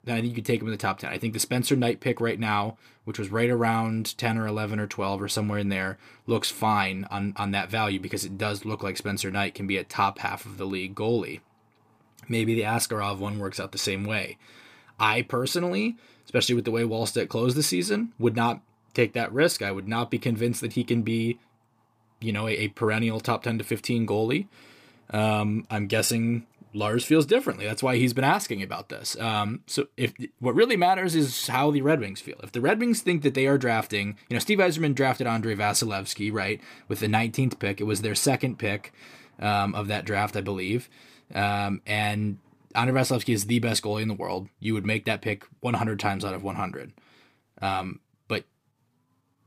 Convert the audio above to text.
then I think you could take him in the top 10. I think the Spencer Knight pick right now which was right around 10 or 11 or 12 or somewhere in there looks fine on on that value because it does look like spencer knight can be a top half of the league goalie maybe the askarov one works out the same way i personally especially with the way wallstead closed the season would not take that risk i would not be convinced that he can be you know a, a perennial top 10 to 15 goalie um, i'm guessing Lars feels differently. That's why he's been asking about this. Um, so, if what really matters is how the Red Wings feel, if the Red Wings think that they are drafting, you know, Steve Eiserman drafted Andrei Vasilevsky right with the nineteenth pick. It was their second pick um, of that draft, I believe. Um, and Andre Vasilevsky is the best goalie in the world. You would make that pick one hundred times out of one hundred. Um,